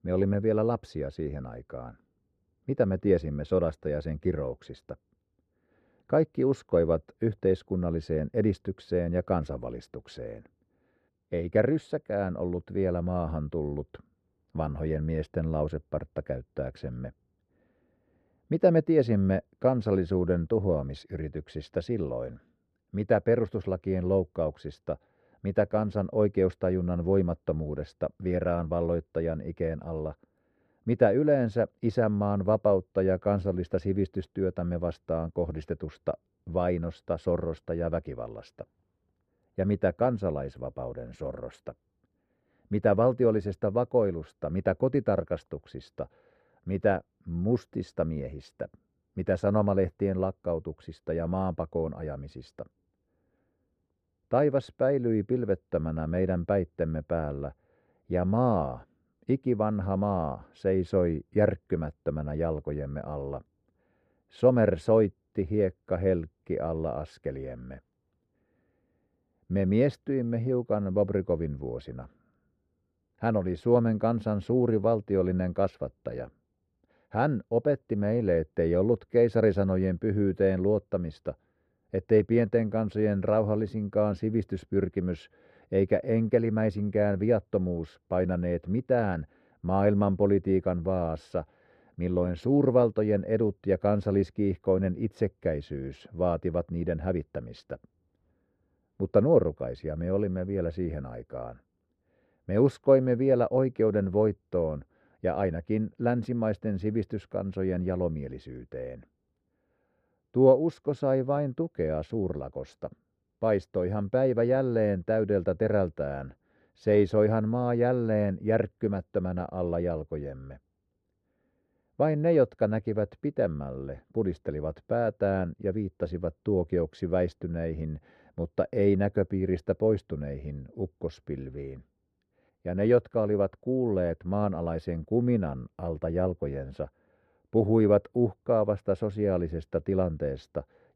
Me olimme vielä lapsia siihen aikaan. Mitä me tiesimme sodasta ja sen kirouksista? Kaikki uskoivat yhteiskunnalliseen edistykseen ja kansanvalistukseen. Eikä ryssäkään ollut vielä maahan tullut, vanhojen miesten lausepartta käyttääksemme. Mitä me tiesimme kansallisuuden tuhoamisyrityksistä silloin? Mitä perustuslakien loukkauksista, mitä kansan oikeustajunnan voimattomuudesta vieraan valloittajan ikeen alla? Mitä yleensä isänmaan vapautta ja kansallista sivistystyötämme vastaan kohdistetusta vainosta, sorrosta ja väkivallasta? ja mitä kansalaisvapauden sorrosta. Mitä valtiollisesta vakoilusta, mitä kotitarkastuksista, mitä mustista miehistä, mitä sanomalehtien lakkautuksista ja maanpakoon ajamisista. Taivas päilyi pilvettömänä meidän päittemme päällä ja maa, ikivanha maa, seisoi järkkymättömänä jalkojemme alla. Somer soitti hiekka helkki alla askeliemme. Me miestyimme hiukan Bobrikovin vuosina. Hän oli Suomen kansan suuri valtiollinen kasvattaja. Hän opetti meille, ettei ollut keisarisanojen pyhyyteen luottamista, ettei pienten kansojen rauhallisinkaan sivistyspyrkimys eikä enkelimäisinkään viattomuus painaneet mitään maailmanpolitiikan vaassa, milloin suurvaltojen edut ja kansalliskiihkoinen itsekkäisyys vaativat niiden hävittämistä. Mutta nuorukaisia me olimme vielä siihen aikaan. Me uskoimme vielä oikeuden voittoon ja ainakin länsimaisten sivistyskansojen jalomielisyyteen. Tuo usko sai vain tukea suurlakosta. Paistoihan päivä jälleen täydeltä terältään, seisoihan maa jälleen järkkymättömänä alla jalkojemme. Vain ne, jotka näkivät pitemmälle, pudistelivat päätään ja viittasivat tuokioksi väistyneihin, mutta ei näköpiiristä poistuneihin ukkospilviin. Ja ne, jotka olivat kuulleet maanalaisen kuminan alta jalkojensa, puhuivat uhkaavasta sosiaalisesta tilanteesta